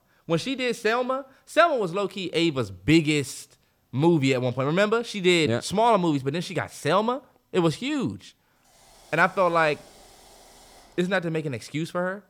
When she did Selma, Selma was low key Ava's biggest movie at one point. Remember, she did smaller movies, but then she got Selma. It was huge, and I felt like. It's not to make an excuse for her,